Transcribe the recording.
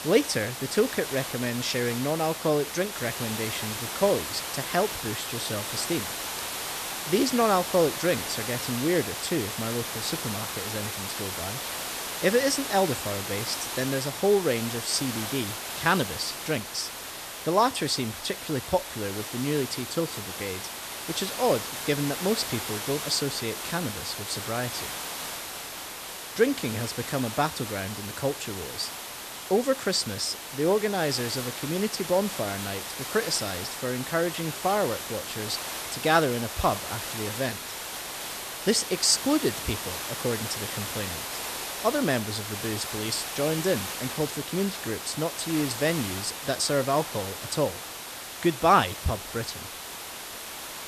Later, the toolkit recommends sharing non alcoholic drink recommendations with colleagues to help boost your self esteem. These non-alcoholic drinks are getting weirder too if my local supermarket is anything to go by. If it isn't elderflower based, then there's a whole range of CBD cannabis drinks. The latter seem particularly popular with the newly teetotal brigade, which is odd given that most people don't associate cannabis with sobriety. Drinking has become a battleground in the culture wars. Over Christmas, the organisers of a community bonfire night were criticised for encouraging firework watchers to gather in a pub after the event. This excluded people, according to the complainant. Other members of the Booze Police joined in and called for community groups not to use venues that serve alcohol at all. Goodbye, Pub Britain.